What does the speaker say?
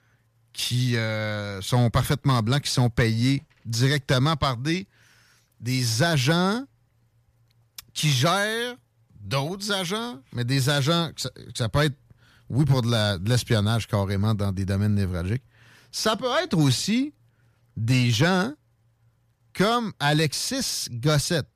qui euh, sont parfaitement blancs qui sont payés directement par des des agents qui gèrent d'autres agents mais des agents que ça, que ça peut être oui pour de, la, de l'espionnage carrément dans des domaines névralgiques ça peut être aussi des gens comme Alexis Gosset,